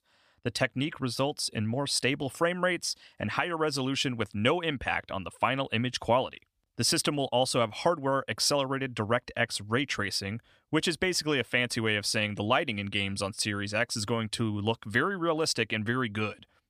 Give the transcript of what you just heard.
The technique results in more stable frame rates and higher resolution with no impact on the final image quality. The system will also have hardware accelerated DirectX ray tracing, which is basically a fancy way of saying the lighting in games on Series X is going to look very realistic and very good.